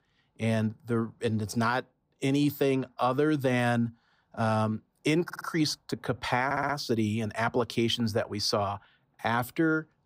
and the and it's not anything other than um, increase to capacity and applications that we saw after